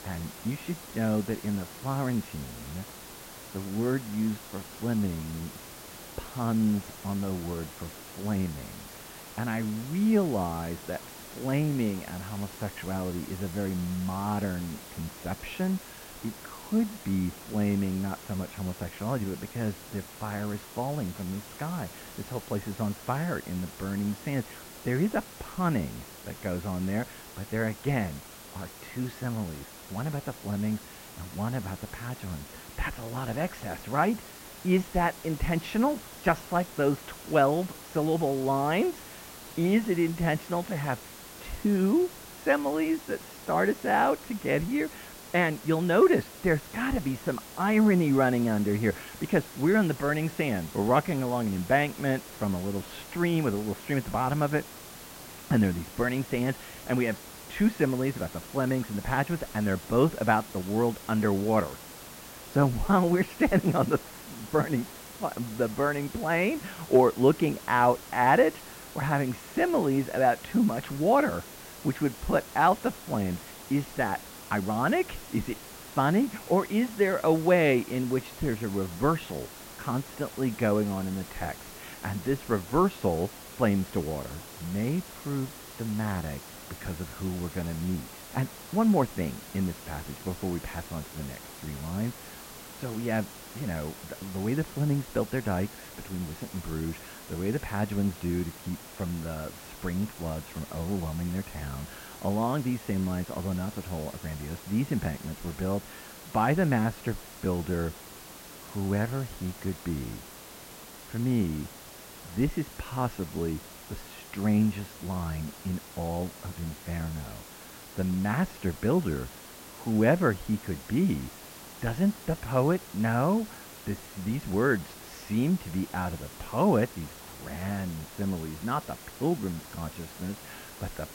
and you should know that in the Florentine, the word used for Flemings. Puns on the word for flaming, and I realize that flaming and homosexuality is a very modern conception. It could be flaming, not so much homosexuality, but because the fire is falling from the sky, this whole place is on fire in the burning sands. There is a punning that goes on there, but there again. Are two similes, one about the Flemings and one about the Paduans. That's a lot of excess, right? Is that intentional? Just like those 12 syllable lines, is it intentional to have two similes that start us out to get here? And you'll notice there's got to be some irony running under here because we're on the burning sands. We're walking along an embankment from a little stream with a little stream at the bottom of it. And there are these burning sands, and we have two similes about the Flemings and the paduans and they're both about the world underwater. So while we're standing on the f- burning f- the burning plane or looking out at it, we're having similes about too much water which would put out the flames. Is that ironic? Is it funny? Or is there a way in which there's a reversal constantly going on in the text? And this reversal, flames to water, may prove thematic? Because of who we're going to meet. And one more thing in this passage before we pass on to the next three lines. So we have, you know, the, the way the Flemings built their dikes between Wissant and Bruges, the way the Paduans do to keep from the spring floods from overwhelming their town, along these same lines, although not so tall or grandiose, these embankments were built by the master builder, whoever he could be. For me, this is possibly. The strangest line in all of Inferno. The master builder, whoever he could be, doesn't the poet know? This, these words seem to be out of the poet, these grand similes, not the pilgrim's consciousness, but the